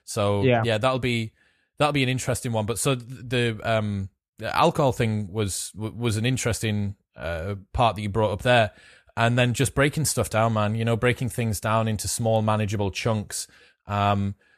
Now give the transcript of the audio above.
So yeah, yeah that'll be, that'll be an interesting one. But so the, the um, the alcohol thing was, w- was an interesting, uh, part that you brought up there. And then just breaking stuff down, man, you know, breaking things down into small, manageable chunks. Um